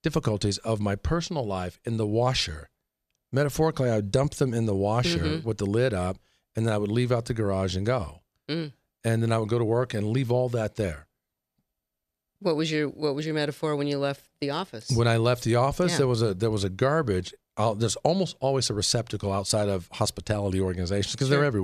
difficulties of my personal life in the washer. Metaphorically I would dump them in the washer Mm -hmm. with the lid up and then I would leave out the garage and go. Mm. And then I would go to work and leave all that there. What was your what was your metaphor when you left the office? When I left the office, yeah. there was a there was a garbage. Out, there's almost always a receptacle outside of hospitality organizations because sure. they're